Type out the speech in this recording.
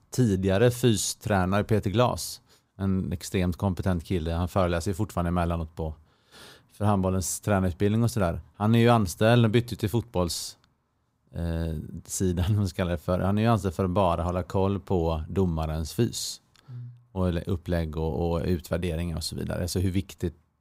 tidigare fystränare Peter Glas, en extremt kompetent kille, han föreläser fortfarande emellanåt på för handbollens tränarutbildning och sådär. Han är ju anställd, och bytte ju till fotbollssidan, eh, han är ju anställd för att bara hålla koll på domarens fys mm. och upplägg och, och utvärderingar och så vidare. Så hur viktigt